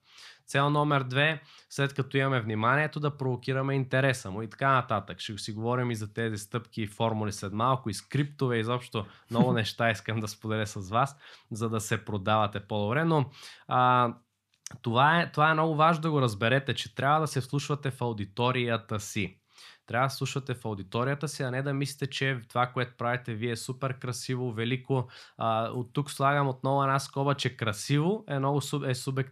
номер две след като имаме вниманието да провокираме интереса му и така нататък. Ще си говорим и за тези стъпки и формули след малко, и скриптове, и изобщо много неща искам да споделя с вас, за да се продавате по-добре, но... А, това е, това е много важно да го разберете, че трябва да се вслушвате в аудиторията си. Трябва да слушате в аудиторията си, а не да мислите, че това, което правите вие е супер красиво, велико. от тук слагам отново една скоба, че красиво е много е